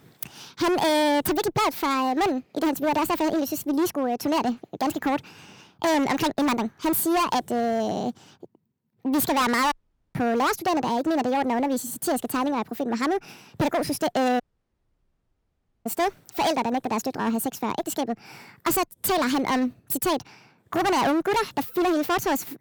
Han øh, tager virkelig bladet fra øh, munden i det her interview. Og det er også derfor, jeg egentlig synes, at vi lige skulle øh, turnere det ganske kort. Øh, omkring indvandring. Han siger, at... Øh, vi skal være meget opmærksomme på lærerstuderende, der jeg ikke mener, det er i orden at undervise i satiriske tegninger af profeten Mohammed. Pædagogstuderende, fundet sted. Forældre, der nægter deres døtre at have sex før ægteskabet. Og så taler han om, citat, grupperne af unge gutter, der fylder hele fortorvet,